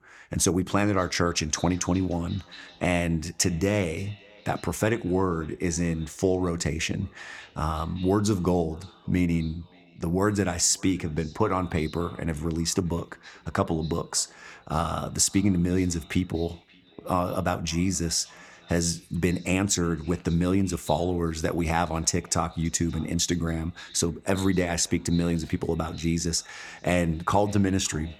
and so we planted our church in 2021 and today that prophetic word is in full rotation um, words of gold meaning the words that I speak have been put on paper and have released a book a couple of books uh the speaking to millions of people, uh, about Jesus has been answered with the millions of followers that we have on TikTok, YouTube, and Instagram. So every day, I speak to millions of people about Jesus and called to ministry.